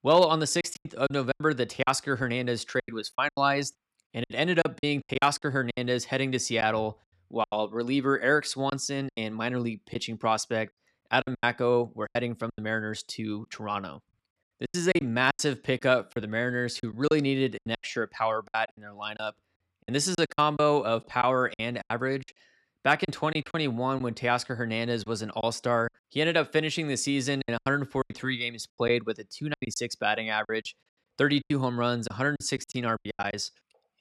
Well, on the 16th of November, the Teoscar Hernandez trade was finalized, and it ended up being Teoscar Hernandez heading to Seattle. While reliever Eric Swanson and minor league pitching prospect Adam Mako were heading from the Mariners to Toronto. This is a massive pickup for the Mariners who really needed an extra power bat in their lineup. And this is a combo of power and average. Back in 2021, when Teoscar Hernandez was an all-star, he ended up finishing the season in 143 games played with a 296 batting average, 32 home runs, 116 RBIs.